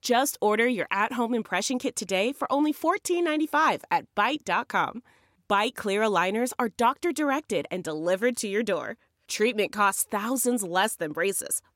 just order your at-home impression kit today for only $14.95 at bite.com bite clear aligners are doctor-directed and delivered to your door treatment costs thousands less than braces